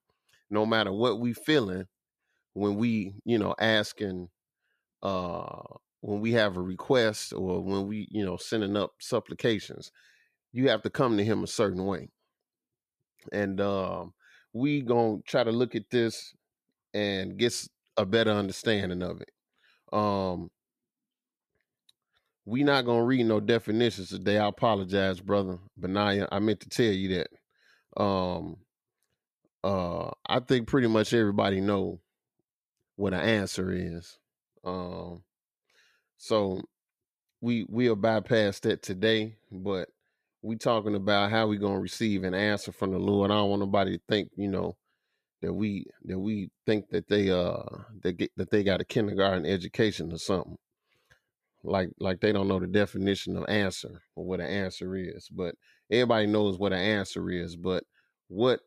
no matter what we feeling when we you know asking uh when we have a request or when we you know sending up supplications, you have to come to him a certain way, and um we gonna try to look at this and get a better understanding of it um we are not gonna read no definitions today. I apologize, brother But Benaya. I meant to tell you that. Um, uh, I think pretty much everybody know what an answer is. Um, so we we will bypass that today. But we talking about how we are gonna receive an answer from the Lord. I don't want nobody to think you know that we that we think that they uh that get that they got a kindergarten education or something. Like like they don't know the definition of answer or what an answer is. But everybody knows what an answer is. But what